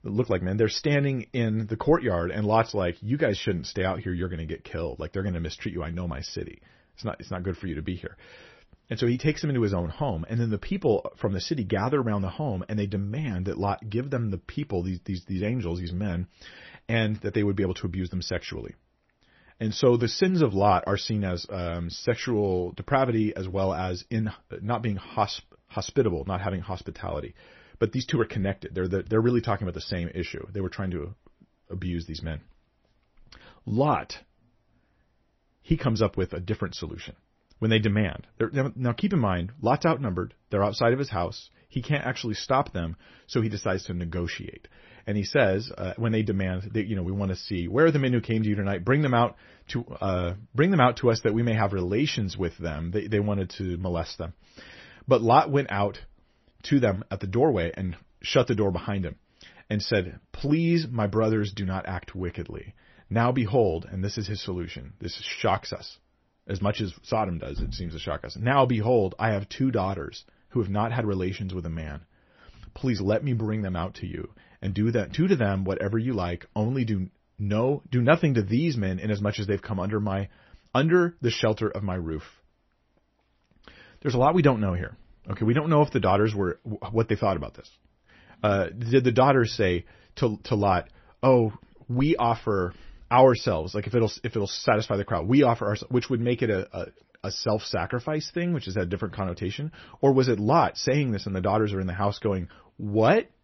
that look like men, they're standing in the courtyard and Lot's like, you guys shouldn't stay out here. You're going to get killed. Like they're going to mistreat you. I know my city. It's not, it's not good for you to be here. And so he takes them into his own home. And then the people from the city gather around the home and they demand that Lot give them the people, these, these, these angels, these men, and that they would be able to abuse them sexually. And so the sins of Lot are seen as, um, sexual depravity, as well as in uh, not being hosp, Hospitable, not having hospitality, but these two are connected. They're, they're they're really talking about the same issue. They were trying to abuse these men. Lot. He comes up with a different solution when they demand. Now keep in mind, Lot's outnumbered. They're outside of his house. He can't actually stop them, so he decides to negotiate. And he says, uh, when they demand that you know we want to see where are the men who came to you tonight? Bring them out to uh bring them out to us that we may have relations with them. They, they wanted to molest them but lot went out to them at the doorway and shut the door behind him and said please my brothers do not act wickedly now behold and this is his solution this shocks us as much as sodom does it seems to shock us now behold i have two daughters who have not had relations with a man please let me bring them out to you and do that do to them whatever you like only do no do nothing to these men in as much as they've come under my under the shelter of my roof. There's a lot we don't know here. Okay, we don't know if the daughters were what they thought about this. Uh, did the daughters say to, to Lot, "Oh, we offer ourselves," like if it'll if it'll satisfy the crowd. We offer ourselves, which would make it a, a, a self-sacrifice thing, which is a different connotation, or was it Lot saying this and the daughters are in the house going, "What?